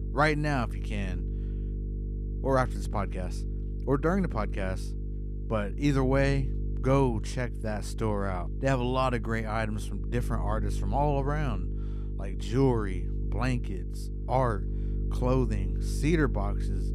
right now if you can, or after this podcast, or during the podcast. But either way, go check that store out they have a lot of great items from different artists from all around like jewelry blankets art clothing cedar boxes